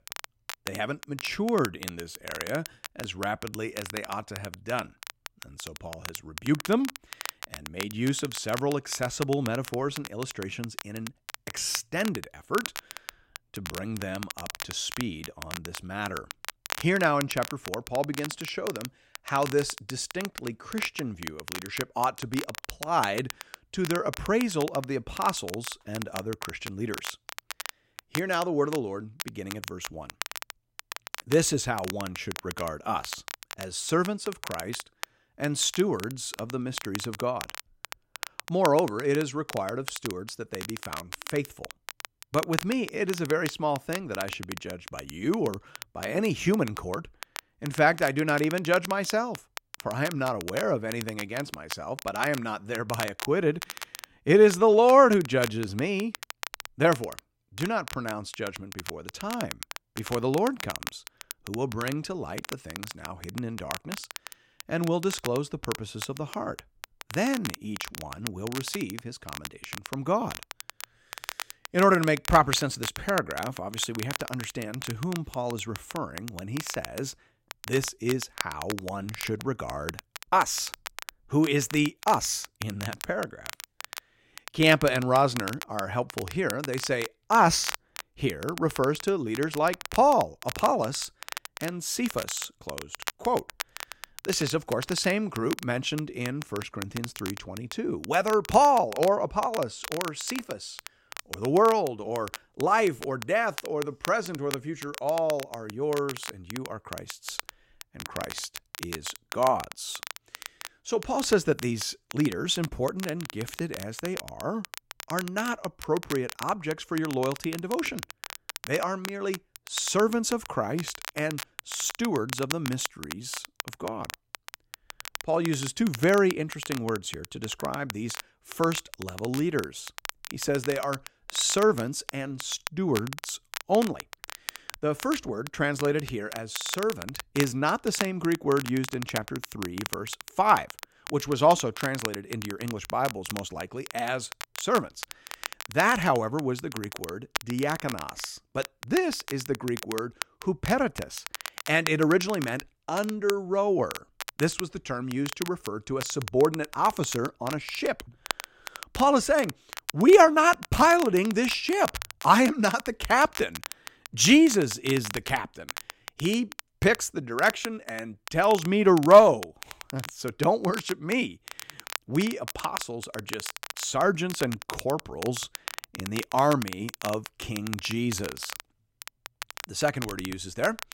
They haven't matured in this area as rapidly as they ought to have done. And so Paul has rebuked them and made use of several accessible metaphors and illustrations in an extended effort to bring them up to speed on this matter. Here now in chapter 4, Paul begins to show them how this distinctly Christian view of leadership ought to be applied to their appraisal of the apostles and other Christian leaders. Hear now the word of the Lord beginning at verse 1. This is how one should regard us, as servants of Christ and stewards of the mysteries of God. Moreover, it is required of stewards that they be found faithful. But with me, it is a very small thing that I should be judged by you or by any human court. In fact, I do not even judge myself, for I am not aware of anything against myself, but I am not thereby acquitted. It is the Lord who judges me. Therefore, do not pronounce judgment before the time, before the Lord comes, who will bring to light the things now hidden in darkness, and will disclose the purposes of the heart. Then each one will receive his commendation from God. In order to make proper sense of this paragraph, obviously we have to understand to whom Paul is referring when he says, "This is how one should regard us. Who is the "us" in that paragraph. Kiampa and Rosner are helpful here. They say "us" here refers to leaders like Paul, Apollos, and Cephas, closed quote. This is, of course, the same group mentioned in 1 Corinthians 3:22, whether Paul or Apollos or Cephas or the world or life or death or the present or the future all are yours and you are Christ's and Christ is God's. So Paul says that these leaders important and gifted as they are are not appropriate objects for your loyalty and devotion. They are merely servants of Christ and stewards of the mysteries of God. Paul uses two very interesting words here to describe these first-level leaders. He says they are Servants and stewards only. The first word translated here as servant is not the same Greek word used in chapter 3, verse 5, which was also translated into your English Bibles most likely as servants. That, however, was the Greek word diakonos, but this is the Greek word huperitas, and it originally meant under rower. This was the term used to refer to a subordinate officer on a ship. Paul is saying, we are not piloting this ship. I am not the captain. Jesus is the captain. He picks the direction and tells me to row. So don't worship me. We apostles are just sergeants and corporals in the army of King Jesus. The second word he uses there